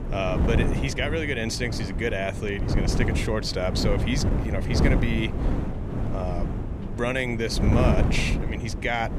uh, but it, he's got really good instincts. He's a good athlete. He's going to stick at shortstop. So if he's, you know, he's going to be uh, running this much, I mean, he's got